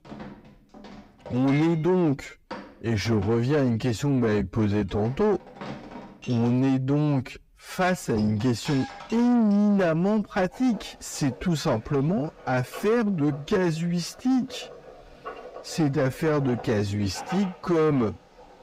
On est donc, et je reviens à une question que vous m'avez posée tantôt, on est donc face à une question éminemment pratique. C'est tout simplement affaire de casuistique. C'est affaire de casuistique comme.